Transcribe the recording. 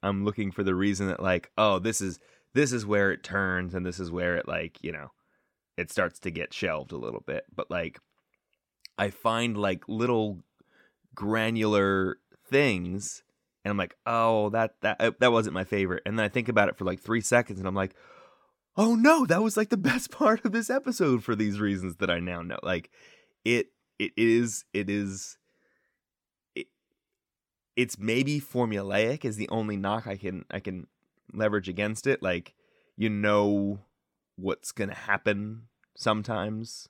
I'm looking for the reason that like oh this is this is where it turns, and this is where it like you know it starts to get shelved a little bit but like i find like little granular things and i'm like oh that, that that wasn't my favorite and then i think about it for like 3 seconds and i'm like oh no that was like the best part of this episode for these reasons that i now know like it it is it is it, it's maybe formulaic is the only knock i can i can leverage against it like you know what's gonna happen sometimes